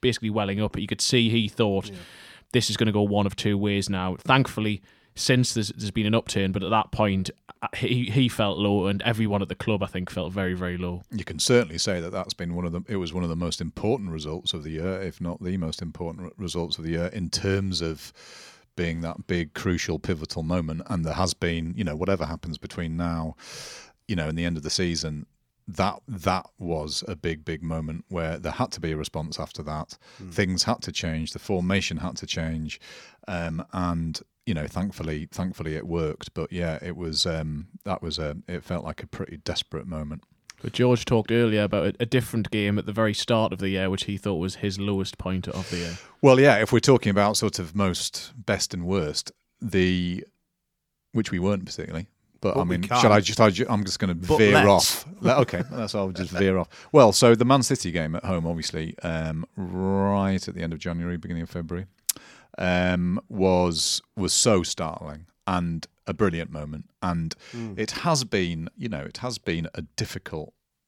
basically welling up but you could see he thought yeah. this is going to go one of two ways now thankfully since there's, there's been an upturn, but at that point he he felt low, and everyone at the club I think felt very very low. You can certainly say that that's been one of them. It was one of the most important results of the year, if not the most important results of the year in terms of being that big, crucial, pivotal moment. And there has been, you know, whatever happens between now, you know, in the end of the season, that that was a big, big moment where there had to be a response after that. Mm. Things had to change. The formation had to change, um, and. You know, thankfully, thankfully it worked, but yeah, it was um that was a it felt like a pretty desperate moment. But George talked earlier about a, a different game at the very start of the year, which he thought was his lowest point of the year. Well, yeah, if we're talking about sort of most best and worst, the which we weren't particularly. But, but I mean, shall I just? I ju- I'm just going to veer let's. off. Let, okay, that's I'll just veer off. Well, so the Man City game at home, obviously, um, right at the end of January, beginning of February. Um, was was so startling and a brilliant moment, and mm. it has been, you know, it has been a difficult